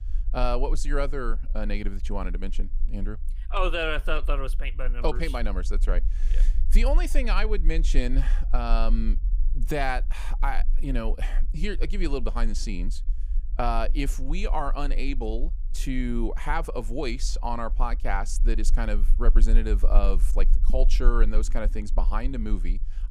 Uh, What was your other uh, negative that you wanted to mention, Andrew? Oh, that I thought thought it was paint by numbers. Oh, paint by numbers. That's right. The only thing I would mention um, that I, you know, here I'll give you a little behind the scenes. Uh, If we are unable. To have a voice on our podcast that is kind of representative of like the culture and those kind of things behind a movie,